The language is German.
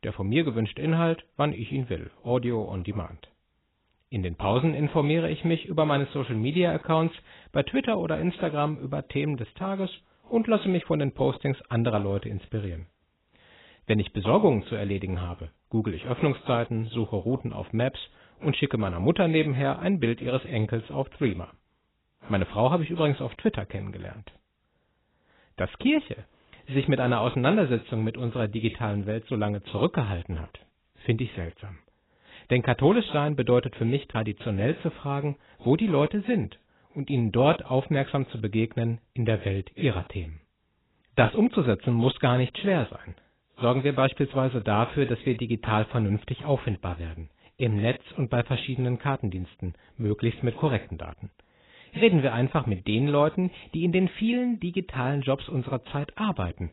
Der von mir gewünschte Inhalt, wann ich ihn will. Audio on demand. In den Pausen informiere ich mich über meine Social-Media-Accounts, bei Twitter oder Instagram über Themen des Tages und lasse mich von den Postings anderer Leute inspirieren. Wenn ich Besorgungen zu erledigen habe, google ich Öffnungszeiten, suche Routen auf Maps und schicke meiner Mutter nebenher ein Bild ihres Enkels auf Threema. Meine Frau habe ich übrigens auf Twitter kennengelernt. Dass Kirche sich mit einer Auseinandersetzung mit unserer digitalen Welt so lange zurückgehalten hat, finde ich seltsam. Denn katholisch sein bedeutet für mich, traditionell zu fragen, wo die Leute sind und ihnen dort aufmerksam zu begegnen in der Welt ihrer Themen. Das umzusetzen muss gar nicht schwer sein. Sorgen wir beispielsweise dafür, dass wir digital vernünftig auffindbar werden, im Netz und bei verschiedenen Kartendiensten, möglichst mit korrekten Daten. Reden wir einfach mit den Leuten, die in den vielen digitalen Jobs unserer Zeit arbeiten